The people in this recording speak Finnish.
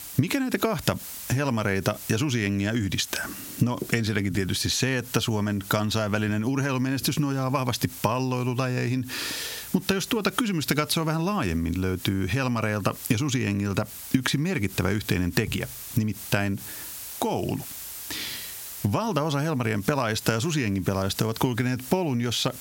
Mikä näitä kahta helmareita ja susiengiä yhdistää? No ensinnäkin tietysti se, että Suomen kansainvälinen urheilumenestys nojaa vahvasti palloilulajeihin. Mutta jos tuota kysymystä katsoo vähän laajemmin, löytyy helmareilta ja susiengiltä yksi merkittävä yhteinen tekijä, nimittäin koulu. Valtaosa Helmarien pelaajista ja Susienkin pelaajista ovat kulkeneet polun, jossa